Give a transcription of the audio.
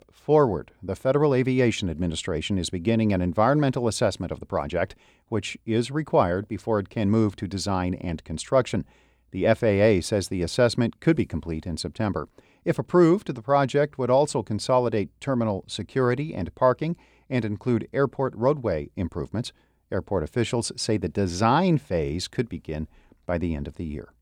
forward. The Federal Aviation Administration is beginning an environmental assessment of the project, which is required before it can move to design and construction. The FAA says the assessment could be complete in September. If approved, the project would also consolidate terminal security and parking and include airport roadway improvements. Airport officials say the design phase could begin by the end of the year.